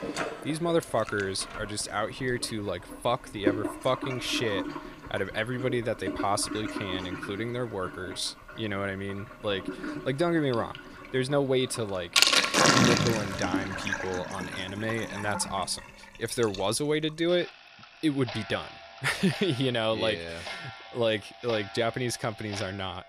these motherfuckers are just out here to like fuck the ever fucking shit out of everybody that they possibly can including their workers you know what i mean like like don't get me wrong there's no way to like nickel and dime people on anime and that's awesome if there was a way to do it it would be done you know yeah. like like like japanese companies are not